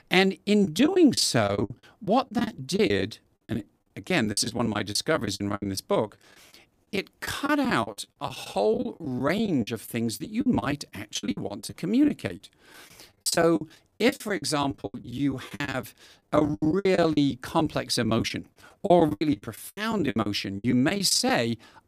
And in doing so, what that did, and again, this is one of my discoveries in writing this book. It cut out a whole range of things that you might actually want to communicate. So, if, for example, you have a really complex emotion or a really profound emotion, you may say,